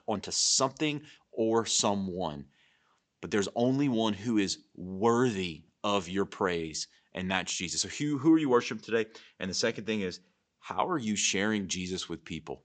onto something or someone. but there's only one who is worthy of your praise and that's Jesus. So who, who are you worshiping today? And the second thing is, how are you sharing Jesus with people?